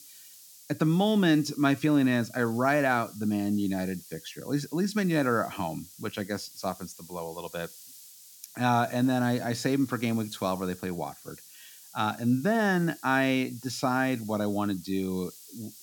at the moment my feeling is i ride out the man united fixture at least at least man united are at home which i guess softens the blow a little bit uh, and then I, I save them for game week 12 where they play watford uh, and then i decide what i want to do